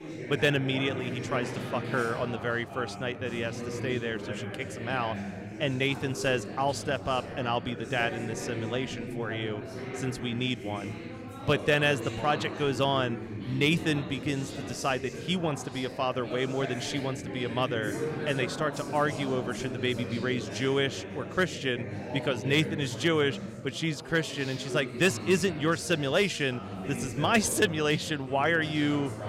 but then immediately he tries to fuck her on the very first night that he has to stay there. So she kicks him out. And Nathan says, I'll step up and I'll be the dad in this simulation for you since we need one but then as the project goes on Nathan begins to decide that he wants to be a father way more than she wants to be a mother and they start to argue over should the baby be raised Jewish or Christian because Nathan is Jewish but she's Christian and she's like this isn't your simulation this is my simulation why are you